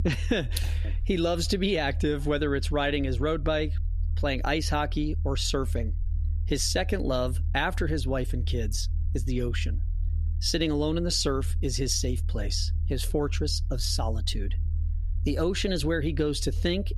he loves to be active, whether it's riding his road bike playing ice hockey or surfing his second love after his wife and kids is the ocean sitting alone in the surf is his safe place his fortress of solitude the ocean is where he goes to think